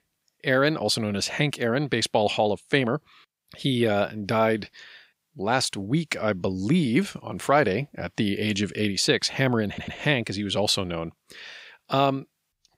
Aaron, also known as Hank Aaron, baseball Hall of Famer. He uh, died last week, I believe, on Friday at the age of 86. Hammerin' Hank, as he was also known. Um,